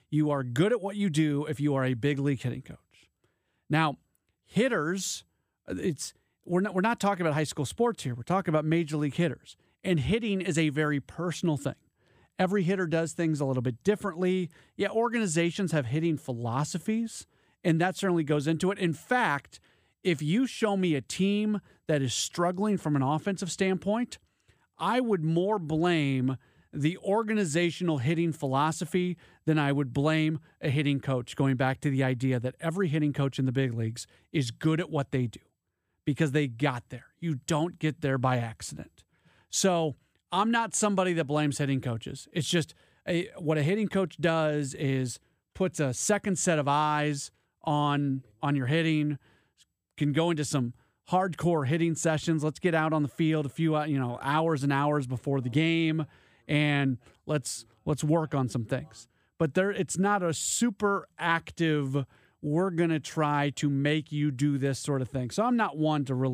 you are good at what you do if you are a big league hitting coach now hitters it's, we're, not, we're not talking about high school sports here we're talking about major league hitters and hitting is a very personal thing every hitter does things a little bit differently yeah organizations have hitting philosophies and that certainly goes into it. In fact, if you show me a team that is struggling from an offensive standpoint, I would more blame the organizational hitting philosophy than I would blame a hitting coach, going back to the idea that every hitting coach in the big leagues is good at what they do because they got there. You don't get there by accident. So I'm not somebody that blames hitting coaches. It's just a, what a hitting coach does is puts a second set of eyes. On on your hitting, can go into some hardcore hitting sessions. Let's get out on the field a few uh, you know hours and hours before the game, and let's let's work on some things. But there, it's not a super active. We're gonna try to make you do this sort of thing. So I'm not one to